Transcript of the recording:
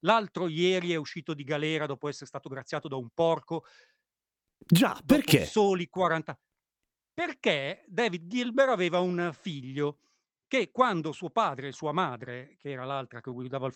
L'altro ieri è uscito di galera dopo essere stato graziato da un porco. Già, perché? Per soli 40... Perché David Gilbert aveva un figlio che quando suo padre e sua madre, che era l'altra che guidava il